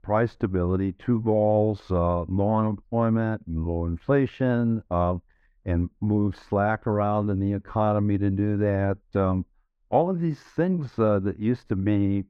price stability, two balls, low uh, unemployment, low inflation, uh, and move slack around in the economy to do that? Um, all of these things uh, that used to be